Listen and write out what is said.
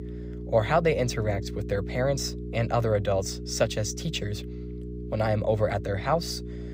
or how they interact with their parents and other adults, such as teachers, when I am over at their house